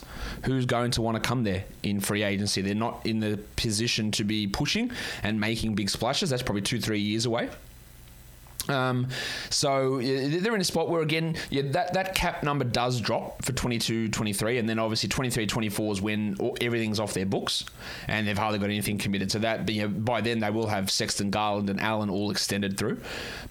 who's going to want to come there in free agency? They're not in the position to be pushing and making big splashes. That's probably two, three years away. Um, so they're in a spot where, again, yeah, that that cap number does drop for 22, 23. And then obviously 23, 24 is when everything's off their books. And they've hardly got anything committed to that. But you know, by then, they will have Sexton, Garland, and Allen all extended through.